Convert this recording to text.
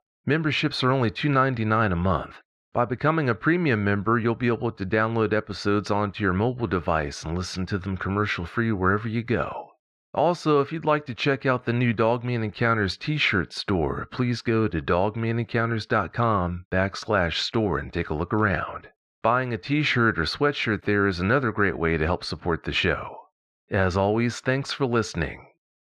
Memberships are only $2.99 a month. By becoming a premium member, you'll be able to download episodes onto your mobile device and listen to them commercial free wherever you go. Also, if you'd like to check out the new Dogman Encounters t shirt store, please go to dogmanencounters.com backslash store and take a look around. Buying a t shirt or sweatshirt there is another great way to help support the show. As always, thanks for listening.